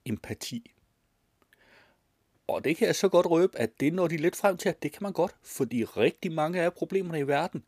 empati. Og det kan jeg så godt røbe, at det når de lidt frem til, at det kan man godt. Fordi rigtig mange af problemerne i verden